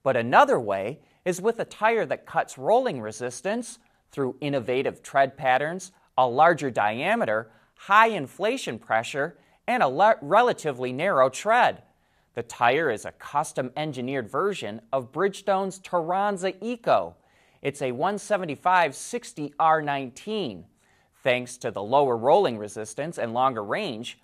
But another way is with a tire that cuts rolling resistance. Through innovative tread patterns, a larger diameter, high inflation pressure, and a la- relatively narrow tread. The tire is a custom engineered version of Bridgestone's Taranza Eco. It's a 175 60 R19. Thanks to the lower rolling resistance and longer range,